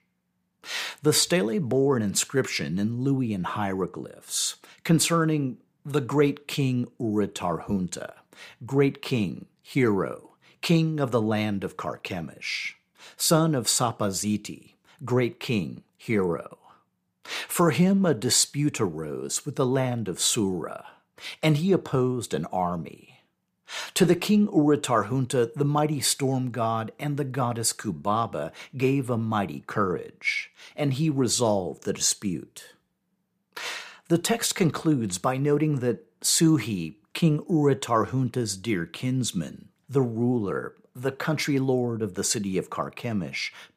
The stele bore an inscription in Luwian hieroglyphs concerning the great king Uratarhunta. Great king, hero, king of the land of Carchemish, son of Sapaziti, great king, hero. For him a dispute arose with the land of Sura, and he opposed an army. To the king Uritarhunta, the mighty storm god and the goddess Kubaba gave a mighty courage, and he resolved the dispute. The text concludes by noting that Suhi, King Uritarhunta's dear kinsman, the ruler, the country lord of the city of Karkemish,